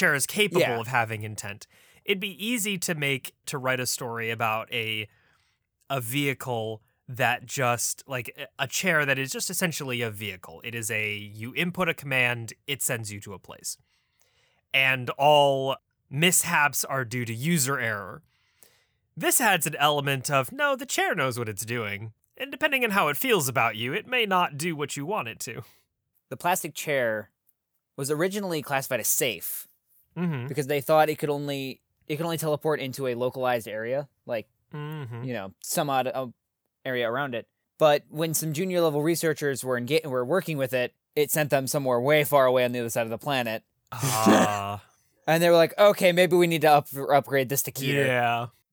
is capable yeah. of having intent. It'd be easy to make to write a story about a a vehicle that just like a chair that is just essentially a vehicle it is a you input a command it sends you to a place and all mishaps are due to user error this adds an element of no the chair knows what it's doing and depending on how it feels about you it may not do what you want it to the plastic chair was originally classified as safe mm-hmm. because they thought it could only it could only teleport into a localized area like mm-hmm. you know some odd uh, area around it but when some junior level researchers were engaged- were working with it it sent them somewhere way far away on the other side of the planet uh. and they were like okay maybe we need to up- upgrade this to kira yeah